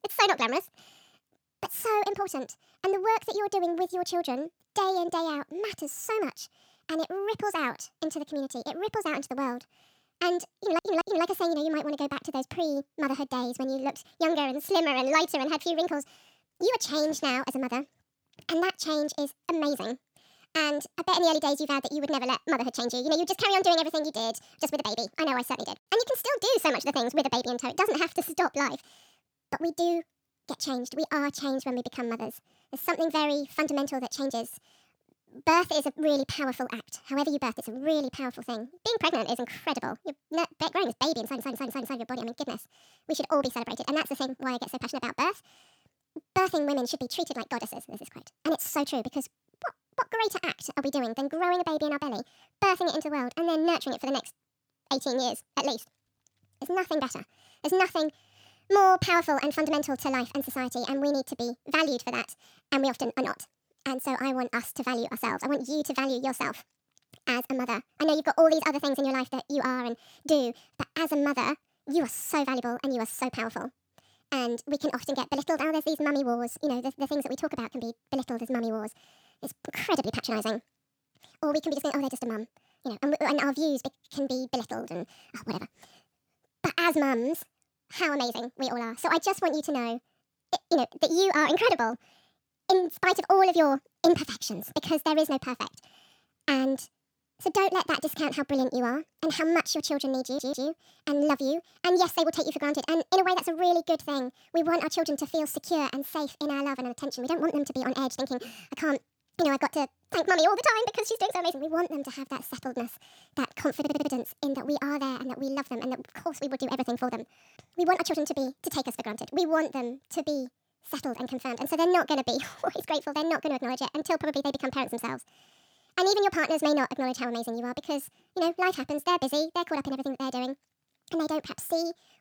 it's so not glamorous, but so important. And the work that you're doing with your children day in, day out matters so much. And it ripples out into the community, it ripples out into the world. And, you know, like I was saying, you know, you might want to go back to those pre motherhood days when you looked younger and slimmer and lighter and had few wrinkles you are changed now as a mother and that change is amazing and i bet in the early days you vowed that you would never let motherhood change you you know you would just carry on doing everything you did just with a baby i know i certainly did and you can still do so much of the things with a baby in tow it doesn't have to stop life but we do get changed we are changed when we become mothers there's something very fundamental that changes birth is a really powerful act however you birth it's a really powerful thing being pregnant is incredible you're n- growing this baby inside of your body i mean goodness we should all be celebrated and that's the thing why i get so passionate about birth birthing women should be treated like goddesses there's this quote and it's so true because what, what greater act are we doing than growing a baby in our belly birthing it into the world and then nurturing it for the next 18 years at least. There's nothing better. There's nothing more powerful and fundamental to life and society. And we need to be valued for that. And we often are not. And so I want us to value ourselves. I want you to value yourself as a mother. I know you've got all these other things in your life that you are and do. But as a mother, you are so valuable and you are so powerful and we can often get belittled oh there's these mummy wars you know the, the things that we talk about can be belittled as mummy wars it's incredibly patronizing or we can be just going oh they're just a mum you know and, we, and our views be, can be belittled and oh, whatever but as mums how amazing we all are so i just want you to know it, you know that you are incredible in spite of all of your imperfections, because there is no perfect. And so don't let that discount how brilliant you are and how much your children need you and love you. And yes, they will take you for granted. And in a way, that's a really good thing. We want our children to feel secure and safe in our love and our attention. We don't want them to be on edge thinking, I can't, you know, I've got to. Thank mummy all the time because she's doing so amazing. We want them to have that settledness, that confidence in that we are there and that we love them and that, of course, we will do everything for them. We want our children to be, to take us for granted. We want them to be settled and confirmed. And so they're not going to be always grateful. They're not going to acknowledge it until probably they become parents themselves. And even your partners may not acknowledge how amazing you are because. You know, life happens, they're busy, they're caught up in everything that they're doing, and they don't perhaps see